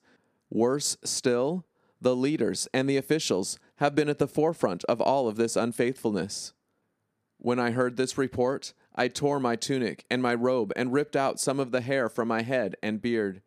Worse still, the leaders and the officials have been at the forefront of all of this unfaithfulness. When I heard this report, I tore my tunic and my robe and ripped out some of the hair from my head and beard.